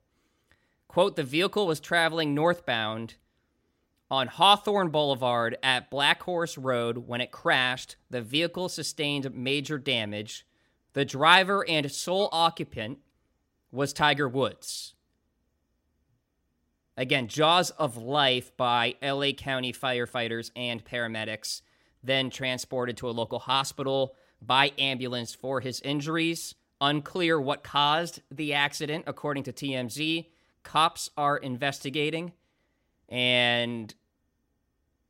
Quote The vehicle was traveling northbound on Hawthorne Boulevard at Black Horse Road when it crashed. The vehicle sustained major damage. The driver and sole occupant was Tiger Woods. Again, Jaws of Life by LA County firefighters and paramedics, then transported to a local hospital by ambulance for his injuries. Unclear what caused the accident, according to TMZ. Cops are investigating. And